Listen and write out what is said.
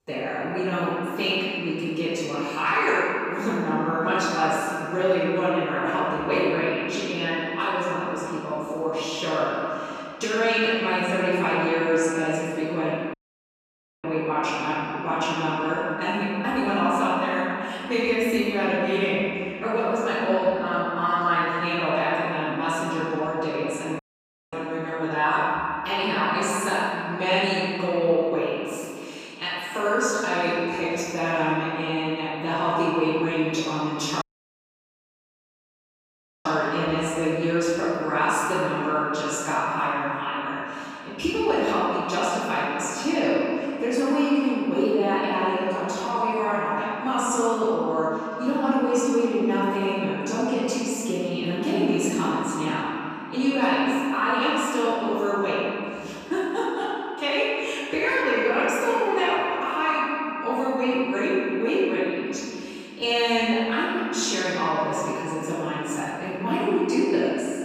there. We don't think we can get to a higher one number, much less really one in our healthy weight range. And I was one of those people for sure. During my 35 years as a frequent Weight Watcher member, any, anyone else out there? Maybe I've seen you at a meeting. Or what was my old um, online handle back in the messenger board days? Anyone remember that? anyhow i set many goal weights at first i picked them in the healthy weight range on the chart and as the years progressed the number just got higher and higher and people would help me justify this too there's no way you can weigh that addie look how tall you are and all that muscle or you don't want to waste away to nothing or don't get too skinny and i'm getting these comments now and you guys i am still overweight Okay. Barely, but I'm still over that high overweight rate, weight range. And I'm sharing all of this because it's a mindset. And why do we do this,